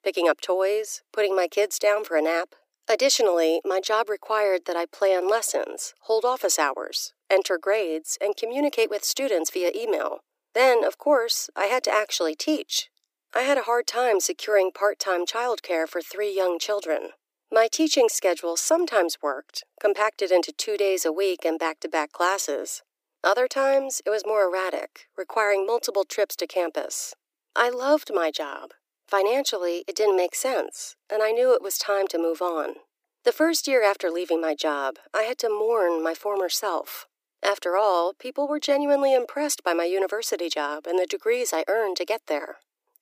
picking up toys, putting my kids down for a nap. Additionally, my job required that I plan lessons, hold office hours, enter grades, and communicate with students via email. Then, of course, I had to actually teach. I had a hard time securing part-time childcare for three young children. My teaching schedule sometimes worked, compacted into two days a week and back-to-back classes. Other times, it was more erratic, requiring multiple trips to campus. I loved my job. Financially, it didn't make sense, and I knew it was time to move on. The first year after leaving my job, I had to mourn my former self. After all, people were genuinely impressed by my university job and the degrees I earned to get there.